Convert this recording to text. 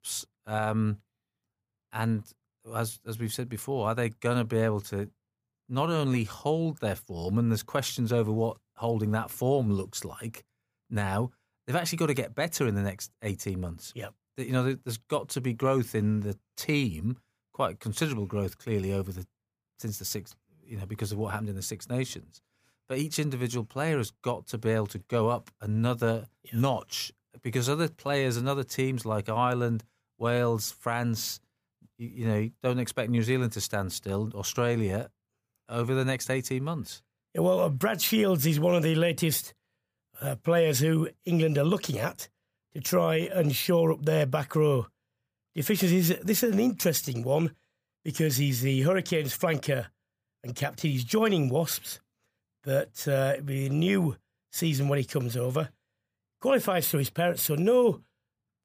um and as, as we've said before are they going to be able to not only hold their form and there's questions over what holding that form looks like now they've actually got to get better in the next 18 months yeah you know there's got to be growth in the team quite considerable growth clearly over the since the six you know because of what happened in the six Nations. But each individual player has got to be able to go up another yeah. notch because other players and other teams like Ireland, Wales, France, you know, don't expect New Zealand to stand still, Australia, over the next 18 months. Yeah, well, Brad Shields is one of the latest uh, players who England are looking at to try and shore up their back row deficiencies. This is an interesting one because he's the Hurricanes flanker and captain, he's joining Wasps. That uh, it'll be a new season when he comes over, qualifies through his parents, so no